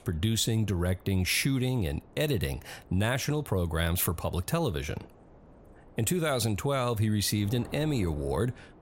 producing, directing, shooting, and editing national programs for public television. In 2012, he received an Emmy Award